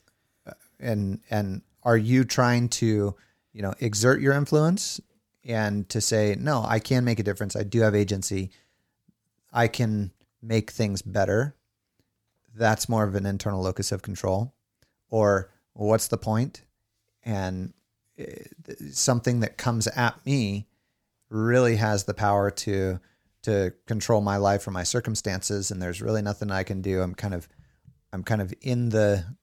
and and are you trying to, you know, exert your influence and to say, no, I can make a difference. I do have agency. I can make things better. That's more of an internal locus of control, or well, what's the point? And. Something that comes at me really has the power to to control my life or my circumstances, and there's really nothing I can do. I'm kind of I'm kind of in the